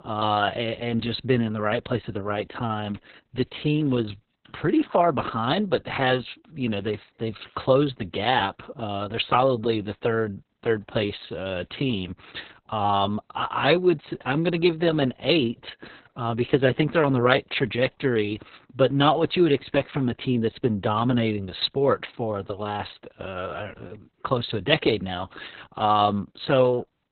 and, and just been in the right place at the right time. The team was pretty far behind but has you know they've they've closed the gap uh they're solidly the third third place uh team um I, I would i'm gonna give them an eight uh because i think they're on the right trajectory but not what you would expect from a team that's been dominating the sport for the last uh I don't know, close to a decade now um so